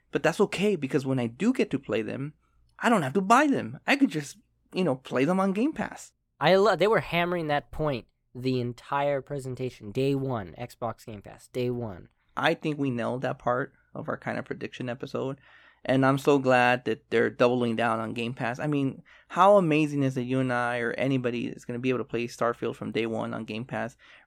but that's okay because when I do get to play them. I don't have to buy them. I could just, you know, play them on Game Pass. I lo- they were hammering that point the entire presentation, day one, Xbox Game Pass, day one. I think we nailed that part of our kind of prediction episode, and I'm so glad that they're doubling down on Game Pass. I mean, how amazing is it? You and I, or anybody, is going to be able to play Starfield from day one on Game Pass?